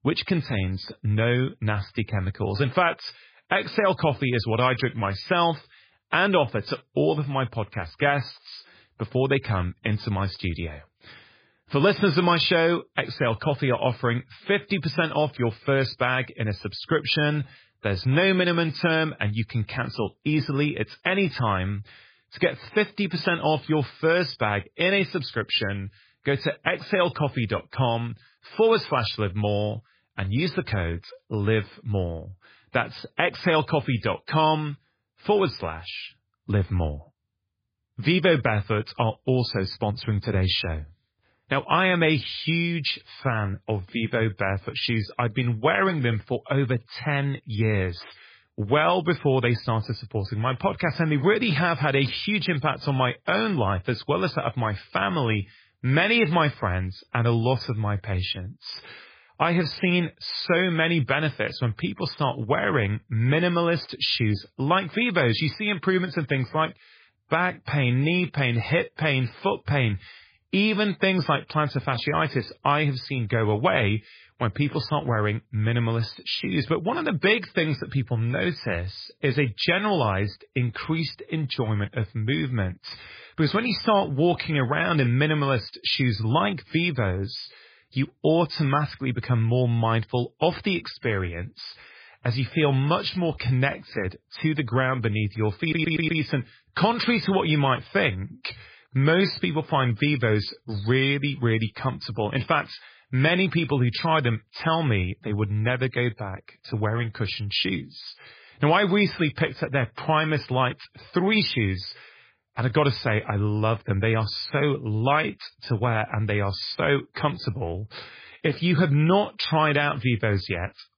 which contains no nasty chemicals. In fact, Exhale coffee is what I drink myself. And offer to all of my podcast guests before they come into my studio. For listeners of my show, Exhale Coffee are offering fifty percent off your first bag in a subscription. There's no minimum term, and you can cancel easily. It's any time to get fifty percent off your first bag in a subscription. Go to exhalecoffee.com forward slash live more and use the code live more. That's exhalecoffee.com. Forward slash live more. Vivo Barefoot are also sponsoring today's show. Now, I am a huge fan of Vivo Barefoot shoes. I've been wearing them for over 10 years, well before they started supporting my podcast. And they really have had a huge impact on my own life, as well as that of my family, many of my friends, and a lot of my patients. I have seen so many benefits when people start wearing minimalist shoes like Vivos. You see improvements in things like back pain, knee pain, hip pain, foot pain, even things like plantar fasciitis. I have seen go away when people start wearing minimalist shoes. But one of the big things that people notice is a generalized increased enjoyment of movement. Because when you start walking around in minimalist shoes like Vivos, you automatically become more mindful of the experience as you feel much more connected to the ground beneath your feet. And contrary to what you might think, most people find Vivos really, really comfortable. In fact, many people who try them tell me they would never go back to wearing cushioned shoes. Now, I recently picked up their Primus Light three shoes, and I gotta say, I love them. They are so light to wear and they are so comfortable. If you have not tried out Vivos yet,